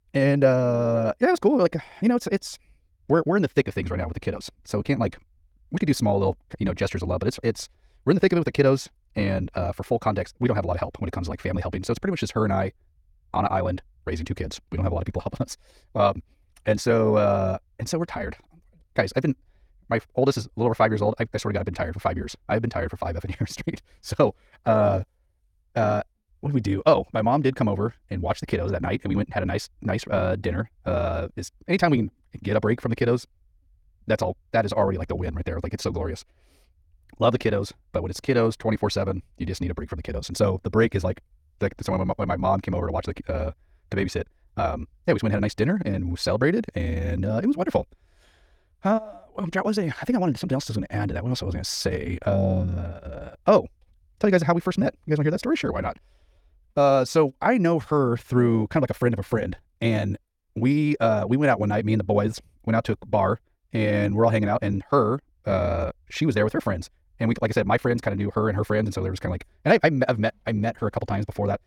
and uh yeah it was cool like you know it's it's we're we're in the thick of things right now with the kiddos so we can't like we could do small little you know, gestures of love, but it's, it's, we're in the thick of it with the kiddos. And, uh, for full context, we don't have a lot of help when it comes to, like family helping. So it's pretty much just her and I on an island raising two kids. We don't have a lot of people helping us. Um, and so, uh, and so we're tired. Guys, I've been, my oldest is a little over five years old. I, I sort of got, I've been tired for five years. I've been tired for five FN years straight. So, uh, uh, what did we do? Oh, my mom did come over and watch the kiddos that night, and we went and had a nice, nice uh dinner. Uh, is anytime we can get a break from the kiddos, that's all. That is already like the win right there. Like it's so glorious. Love the kiddos, but when it's kiddos twenty four seven, you just need a break from the kiddos. And so the break is like, like so when my, when my mom came over to watch the uh to babysit, um. Yeah, we just went and had a nice dinner and we celebrated and uh, it was wonderful. Uh a I think I wanted to, something else I was gonna add to that. What else was I was gonna say? Uh, oh, tell you guys how we first met. You guys wanna hear that story? Sure, why not? Uh, so I know her through kind of like a friend of a friend, and we uh, we went out one night, me and the boys went out to a bar. And we're all hanging out, and her, uh, she was there with her friends, and we, like I said, my friends kind of knew her and her friends, and so they are just kind of like, and I, I I've met, I've met, I met her a couple times before that,